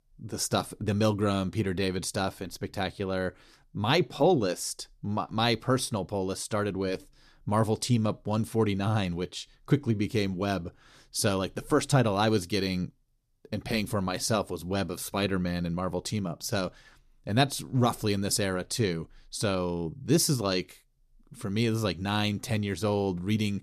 the stuff, the Milgram, Peter David stuff, and Spectacular. My poll list, my, my personal poll list, started with Marvel Team Up 149, which quickly became Web. So, like, the first title I was getting and paying for myself was Web of Spider Man and Marvel Team Up. So, and that's roughly in this era, too. So, this is like, for me this is like nine, ten years old reading